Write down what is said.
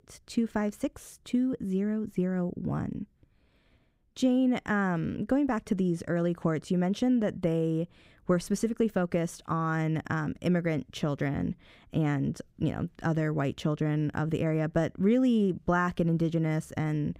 608-256-2001. Jane, um, going back to these early courts, you mentioned that they we're specifically focused on um, immigrant children and, you know, other white children of the area, but really black and indigenous and